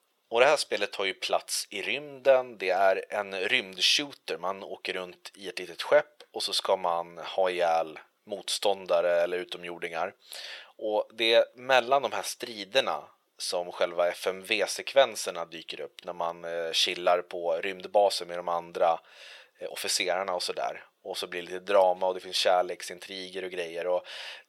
Och det här spelet tar ju plats i rymden, det är en rymdshooter, man åker runt i ett litet skepp och så ska man ha ihjäl motståndare eller utomjordingar. Och det är mellan de här striderna som själva FMV-sekvenserna dyker upp när man chillar på rymdbasen med de andra officerarna och sådär och så blir det lite drama och det finns kärleksintriger och grejer och